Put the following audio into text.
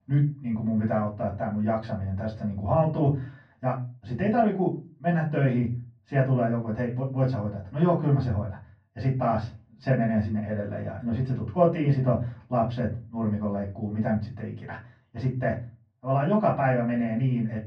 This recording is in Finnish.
nyt niin kuin mun pitää ottaa tämä mun jaksaminen tässä niin haltuu. Ja sitten ei tarvi mennä töihin, siellä tulee joku, että hei, voit sä hoitaa. No joo, kyllä mä se hoidan. Ja sitten taas. Se menee sinne edelleen ja no sitten sä tuut kotiin, sit on lapset, nurmikon leikkuu, mitä nyt sitten ikinä. Ja sitten tavallaan joka päivä menee niin,